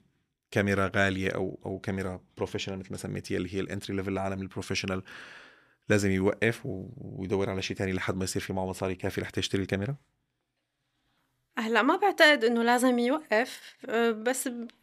كاميرا غالية أو أو كاميرا بروفيشنال مثل ما سميتها اللي هي الانتري ليفل العالم البروفيشنال لازم يوقف ويدور على شيء تاني لحد ما يصير في معه مصاري كافية لحتى يشتري الكاميرا؟ هلا ما بعتقد انه لازم يوقف بس